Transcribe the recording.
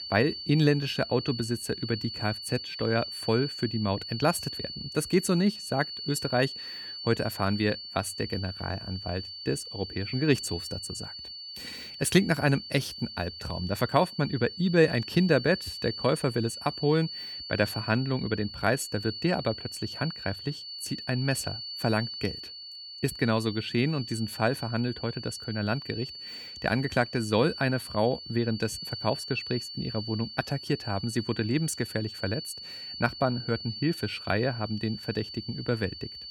weil inländische Autobesitzer über die Kfz-Steuer voll für die Maut entlastet werden. Das geht so nicht, sagt Österreich. Heute erfahren wir, was der Generalanwalt des Europäischen Gerichtshofs dazu sagt. Es klingt nach einem echten Albtraum. Da verkauft man über eBay ein Kinderbett, der Käufer will es abholen, bei der Verhandlung über den Preis, da wird der aber plötzlich handgreiflich, zieht ein Messer, verlangt Geld. Ist genauso geschehen und diesen Fall verhandelt heute das Kölner Landgericht. Der Angeklagte soll eine Frau während des Verkaufsgesprächs in ihrer Wohnung attackiert haben, sie wurde lebensgefährlich verletzt, Nachbarn hörten Hilfeschreie, haben den Verdächtigen überwältigt.